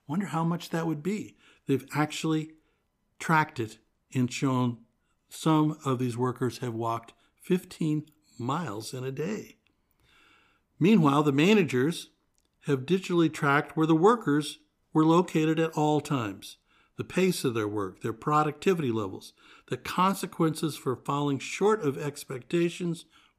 wonder how much that would be they've actually tracked it and shown some of these workers have walked 15 miles in a day. Meanwhile, the managers have digitally tracked where the workers were located at all times, the pace of their work, their productivity levels, the consequences for falling short of expectations